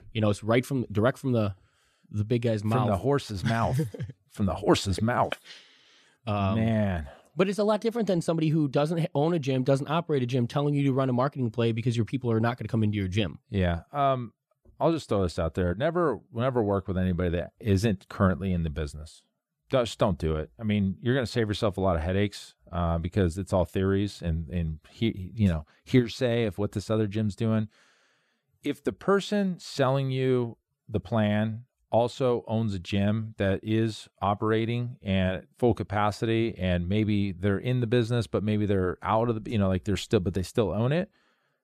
You know, it's right from, direct from the the big guy's from mouth. The mouth. from the horse's mouth. From um, the horse's mouth. Man. But it's a lot different than somebody who doesn't own a gym, doesn't operate a gym, telling you to run a marketing play because your people are not going to come into your gym. Yeah. Um, i'll just throw this out there never never work with anybody that isn't currently in the business just don't do it i mean you're going to save yourself a lot of headaches uh, because it's all theories and and he, you know hearsay of what this other gym's doing if the person selling you the plan also owns a gym that is operating and full capacity and maybe they're in the business but maybe they're out of the you know like they're still but they still own it